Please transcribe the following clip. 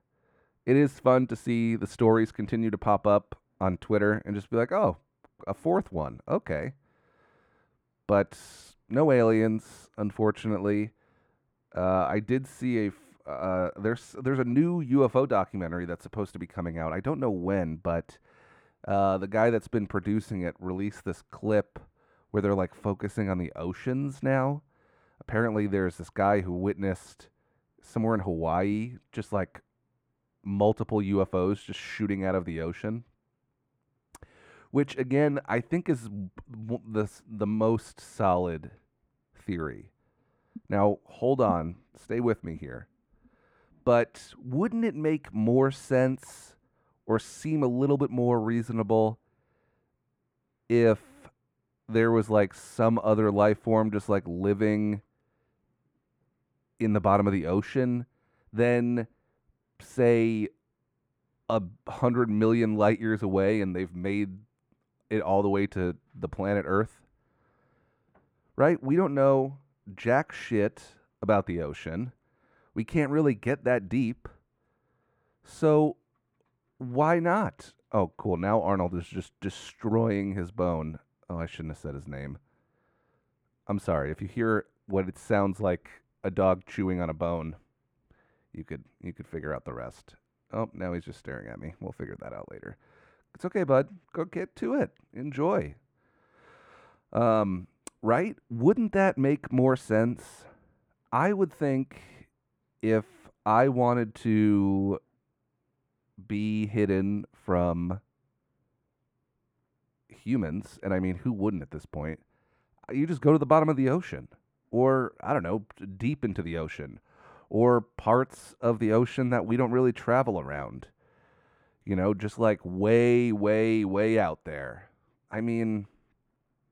it is fun to see the stories continue to pop up on twitter and just be like oh a fourth one okay but no aliens unfortunately uh, i did see a f- uh, there's there's a new ufo documentary that's supposed to be coming out i don't know when but uh, the guy that's been producing it released this clip where they're like focusing on the oceans now. Apparently, there's this guy who witnessed somewhere in Hawaii just like multiple UFOs just shooting out of the ocean. Which, again, I think is the, the most solid theory. Now, hold on, stay with me here. But wouldn't it make more sense? Or seem a little bit more reasonable if there was like some other life form just like living in the bottom of the ocean than say a hundred million light years away and they've made it all the way to the planet Earth. Right? We don't know jack shit about the ocean. We can't really get that deep. So why not oh cool now arnold is just destroying his bone oh i shouldn't have said his name i'm sorry if you hear what it sounds like a dog chewing on a bone you could you could figure out the rest oh now he's just staring at me we'll figure that out later it's okay bud go get to it enjoy um, right wouldn't that make more sense i would think if i wanted to be hidden from humans, and I mean, who wouldn't at this point? You just go to the bottom of the ocean, or I don't know, deep into the ocean, or parts of the ocean that we don't really travel around, you know, just like way, way, way out there. I mean,